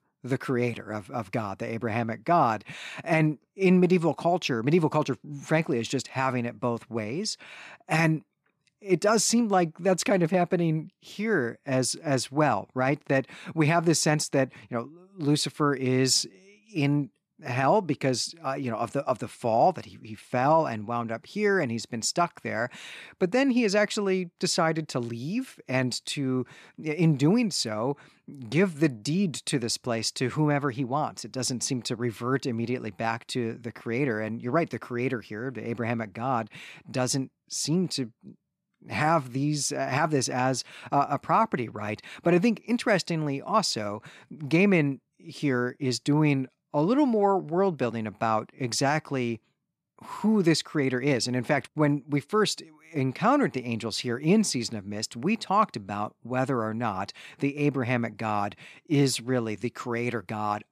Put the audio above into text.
the creator, of, of God, the Abrahamic God. And in medieval culture, medieval culture, frankly, is just having it both ways. And it does seem like that's kind of happening here as as well, right? That we have this sense that, you know, Lucifer is in hell because uh, you know, of the of the fall that he he fell and wound up here and he's been stuck there. But then he has actually decided to leave and to in doing so, give the deed to this place to whomever he wants. It doesn't seem to revert immediately back to the Creator. And you're right, the Creator here, the Abrahamic God doesn't seem to, have these uh, have this as uh, a property right but i think interestingly also gaiman here is doing a little more world building about exactly who this creator is and in fact when we first encountered the angels here in Season of Mist we talked about whether or not the Abrahamic god is really the creator god